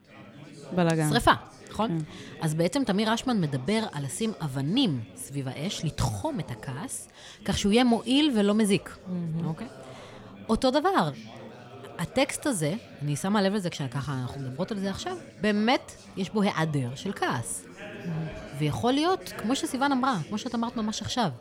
בלאגן. שריפה. נכון? Okay. אז בעצם תמיר אשמן מדבר על לשים אבנים סביב האש, לתחום את הכעס, כך שהוא יהיה מועיל ולא מזיק. אוקיי. Mm-hmm. Okay. אותו דבר, הטקסט הזה, אני שמה לב לזה כשככה אנחנו מדברות על זה עכשיו, באמת יש בו היעדר של כעס. ויכול mm-hmm. להיות, כמו שסיוון אמרה, כמו שאת אמרת ממש עכשיו,